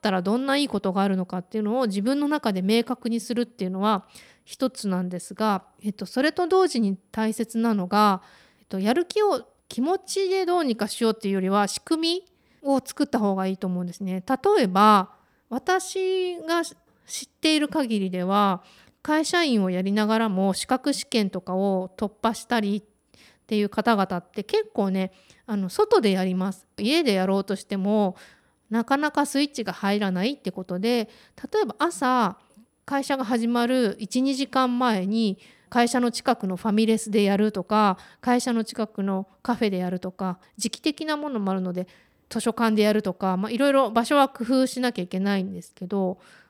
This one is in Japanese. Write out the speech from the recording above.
たらどんないいことがあるのかっていうのを自分の中で明確にするっていうのは一つなんですが、えっと、それと同時に大切なのが、やる気を気持ちでどうにかしようっていうよりは仕組みを作った方がいいと思うんですね。例えば、私が知っている限りでは、会社員をやりながらも資格試験とかを突破したりっていう方々って結構ねあの外でやります家でやろうとしてもなかなかスイッチが入らないってことで例えば朝会社が始まる12時間前に会社の近くのファミレスでやるとか会社の近くのカフェでやるとか時期的なものもあるので図書館でやるとか、まあ、いろいろ場所は工夫しなきゃいけないんですけど。